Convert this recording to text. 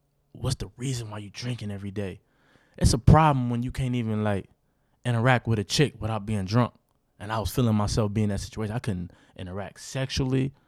what's the reason why you are drinking every day. It's a problem when you can't even like interact with a chick without being drunk. And I was feeling myself being in that situation. I couldn't interact sexually.